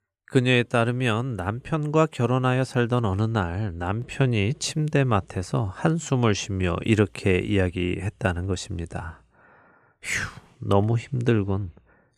그녀에 따르면 남편과 결혼하여 살던 어느 날 남편이 침대 맡에서 한숨을 쉬며 이렇게 이야기했다는 것입니다. 휴 너무 힘들군.